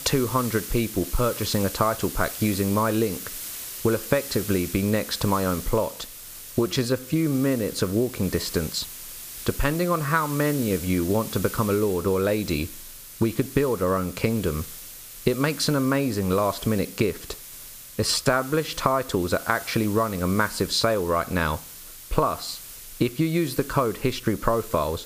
200 people purchasing a title pack using my link will effectively be next to my own plot, which is a few minutes of walking distance. Depending on how many of you want to become a lord or lady, we could build our own kingdom. It makes an amazing last minute gift. Established titles are actually running a massive sale right now. Plus, if you use the code History Profiles,